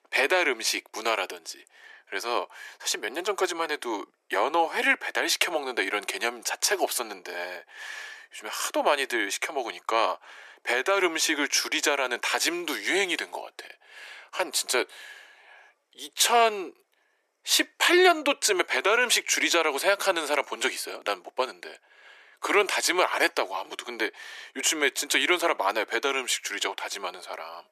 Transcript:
배달 음식 문화라든지. 그래서, 사실 몇년 전까지만 해도 연어회를 배달시켜 먹는다 이런 개념 자체가 없었는데, 요즘에 하도 많이들 시켜 먹으니까, 배달 음식을 줄이자라는 다짐도 유행이 된것 같아. 한 진짜 2018년도쯤에 배달 음식 줄이자라고 생각하는 사람 본적 있어요? 난못 봤는데 그런 다짐을 안 했다고 아무도. 근데 요즘에 진짜 이런 사람 많아요. 배달 음식 줄이자고 다짐하는 사람